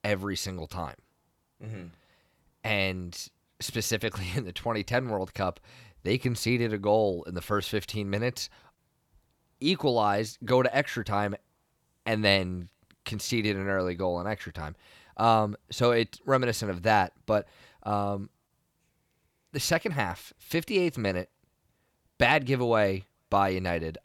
every single time. Mm-hmm. And specifically in the 2010 World Cup, they conceded a goal in the first 15 minutes, equalized, go to extra time, and then conceded an early goal in extra time. Um, so it's reminiscent of that. But um, the second half, 58th minute, bad giveaway. By United.